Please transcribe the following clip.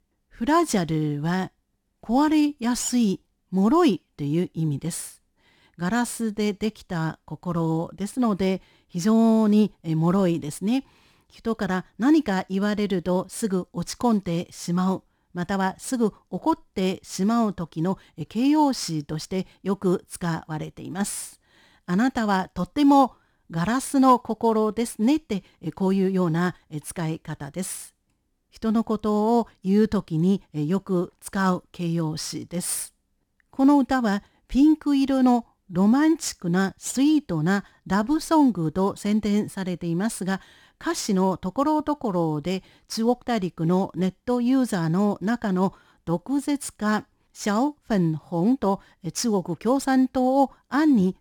、フラジャルは壊れやすい、脆い、という意味ですガラスでできた心ですので非常に脆いですね。人から何か言われるとすぐ落ち込んでしまう、またはすぐ怒ってしまう時の形容詞としてよく使われています。あなたはとってもガラスの心ですねってこういうような使い方です。人のことを言う時によく使う形容詞です。この歌はピンク色のロマンチックなスイートなラブソングと宣伝されていますが歌詞のところどころで中国大陸のネットユーザーの中の毒舌家小粉紅と中国共産党を暗に